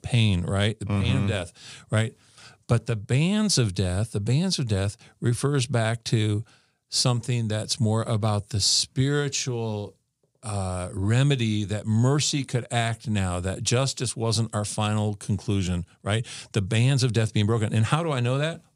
pain, right? The pain mm-hmm. of death, right? But the bands of death, the bands of death refers back to something that's more about the spiritual uh, remedy that mercy could act now, that justice wasn't our final conclusion, right? The bands of death being broken. And how do I know that?